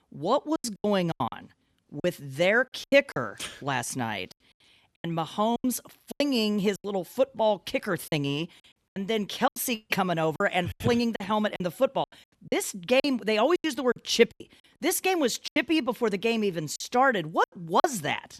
what was going on with their kicker last night and mahomes flinging his little football kicker thingy and then Kelsey coming over and flinging the helmet and the football. This game, they always use the word chippy. This game was chippy before the game even started. What was that?